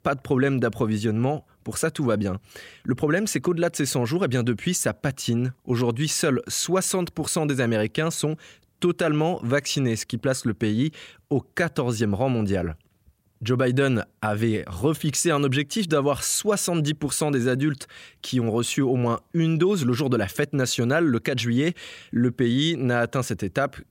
pas de problème d'approvisionnement, pour ça tout va bien. Le problème, c'est qu'au-delà de ces 100 jours, eh bien depuis, ça patine. Aujourd'hui, seuls 60% des Américains sont totalement vaccinés, ce qui place le pays au 14e rang mondial. Joe Biden avait refixé un objectif d'avoir 70% des adultes qui ont reçu au moins une dose le jour de la fête nationale, le 4 juillet. Le pays n'a atteint cette étape